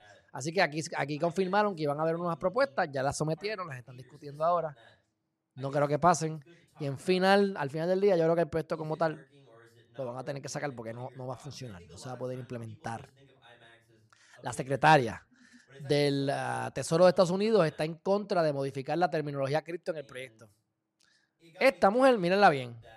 Así que aquí, aquí confirmaron que iban a haber unas propuestas, ya las sometieron, las están discutiendo ahora. No creo que pasen. Y en final, al final del día, yo creo que el puesto, como tal, lo van a tener que sacar porque no, no va a funcionar, no se va a poder implementar. La secretaria del uh, Tesoro de Estados Unidos está en contra de modificar la terminología cripto en el proyecto. Esta mujer, mírenla bien,